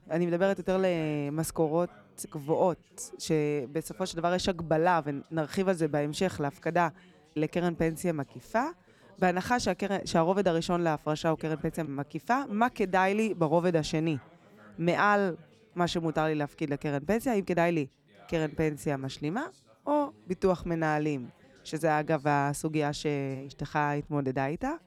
אני מדברת יותר למשכורות גבוהות, שבסופו של דבר יש הגבלה ונרחיב על זה בהמשך להפקדה לקרן פנסיה מקיפה, בהנחה שהקרן, שהרובד הראשון להפרשה הוא קרן פנסיה מקיפה, מה כדאי לי ברובד השני מעל מה שמותר לי להפקיד לקרן פנסיה, האם כדאי לי קרן פנסיה משלימה או ביטוח מנהלים, שזה אגב הסוגיה שאשתך התמודדה איתה.